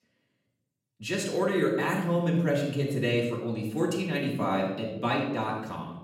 Just order your at home impression kit today for only $14.95 at bite.com.